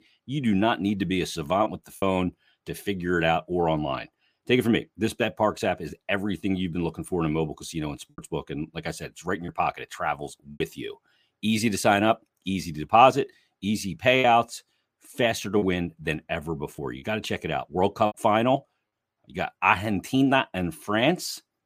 You do not need to be a savant with the phone to figure it out or online. Take it from me, this Bet Parks app is everything you've been looking for in a mobile casino and sportsbook. And like I said, it's right in your pocket. It travels with you. Easy to sign up, easy to deposit, easy payouts, faster to win than ever before. You got to check it out. World Cup final, you got Argentina and France. I